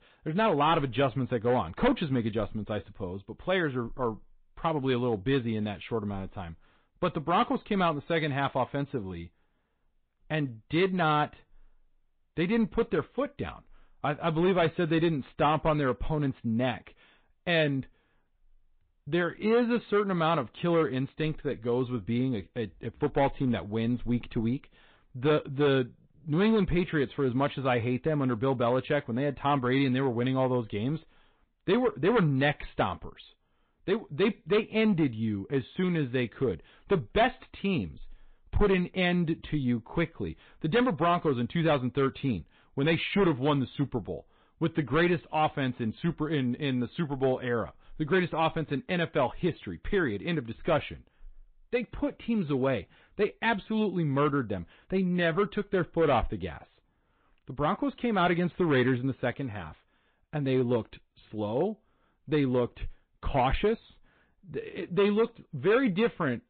there's not a lot of adjustments that go on. Coaches make adjustments, I suppose, but players are, are probably a little busy in that short amount of time. But the Broncos came out in the second half offensively and did not. They didn't put their foot down. I believe I said they didn't stomp on their opponent's neck, and there is a certain amount of killer instinct that goes with being a, a, a football team that wins week to week. The the New England Patriots, for as much as I hate them under Bill Belichick, when they had Tom Brady and they were winning all those games, they were they were neck stompers. they, they, they ended you as soon as they could. The best teams put an end to you quickly. The Denver Broncos in 2013 when they should have won the super bowl with the greatest offense in, super, in, in the super bowl era the greatest offense in nfl history period end of discussion they put teams away they absolutely murdered them they never took their foot off the gas. the broncos came out against the raiders in the second half and they looked slow they looked cautious they looked very different